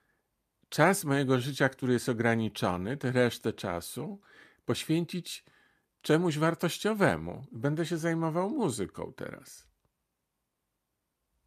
czas mojego życia, który jest ograniczony, te resztę czasu poświęcić Czemuś wartościowemu. Będę się zajmował muzyką teraz.